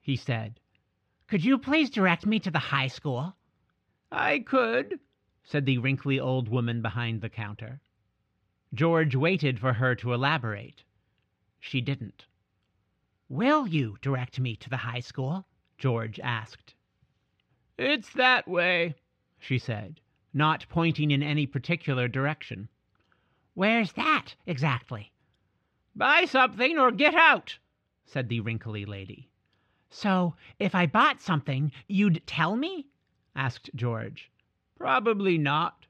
he said. Could you please direct me to the high school? I could Said the wrinkly old woman behind the counter. George waited for her to elaborate. She didn't. Will you direct me to the high school? George asked. It's that way, she said, not pointing in any particular direction. Where's that exactly? Buy something or get out, said the wrinkly lady. So, if I bought something, you'd tell me? asked George. Probably not,